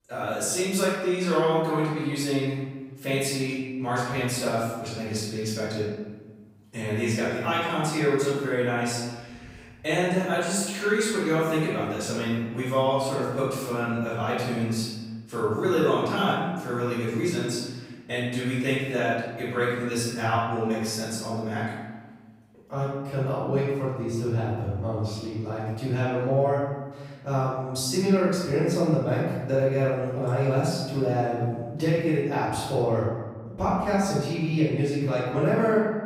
it uh, seems like these are all going to be using fancy Marzipan stuff, which I think is to be expected. And he's got the icons here, which look very nice. And uh, I'm just curious what y'all think about this. I mean, we've all sort of poked fun of iTunes for a really long time for really good reasons and do we think that breaking this out will make sense on the mac i cannot wait for this to happen honestly like to have a more um, similar experience on the mac that i get on, on ios to have dedicated apps for podcasts and tv and music like whenever